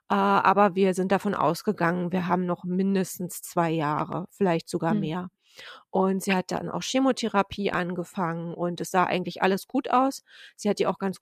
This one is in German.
aber wir sind davon ausgegangen, wir haben noch mindestens zwei Jahre, vielleicht sogar mhm. mehr. Und sie hat dann auch Chemotherapie angefangen und es sah eigentlich alles gut aus. Sie hat die auch ganz